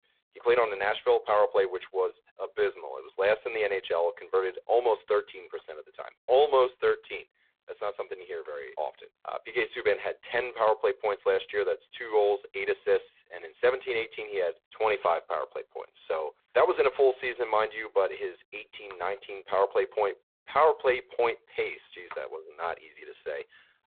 He played on the Nashville power play, which was abysmal. It was last in the NHL, converted almost thirteen percent of the time. Almost thirteen. That's not something you hear very often. Uh, PK Subban had ten power play points last year. That's two goals, eight assists, and in 17-18, he had twenty five power play points. So that was in a full season, mind you. But his eighteen nineteen power play point power play point pace, geez, that was not easy to say.